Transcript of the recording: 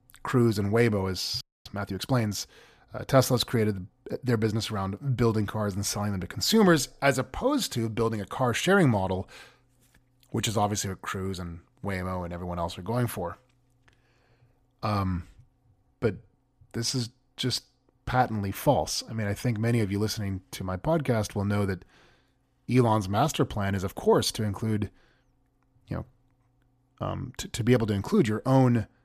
Cruise and Weibo, as Matthew explains... Uh, Tesla's created their business around building cars and selling them to consumers, as opposed to building a car sharing model, which is obviously what Cruise and Waymo and everyone else are going for. Um, but this is just patently false. I mean, I think many of you listening to my podcast will know that Elon's master plan is, of course, to include, you know, um, to, to be able to include your own.